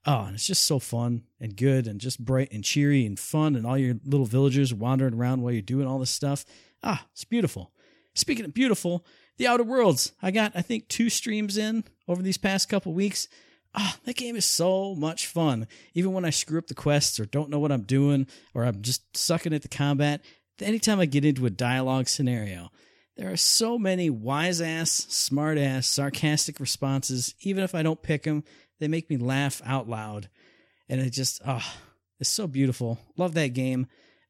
Oh, and it's just so fun and good and just bright and cheery and fun, and all your little villagers wandering around while you're doing all this stuff. Ah, it's beautiful. Speaking of beautiful, The Outer Worlds. I got, I think, two streams in over these past couple of weeks. Ah, that game is so much fun. Even when I screw up the quests or don't know what I'm doing, or I'm just sucking at the combat, anytime I get into a dialogue scenario, there are so many wise ass, smart ass, sarcastic responses, even if I don't pick them. They make me laugh out loud. And it just, oh, it's so beautiful. Love that game.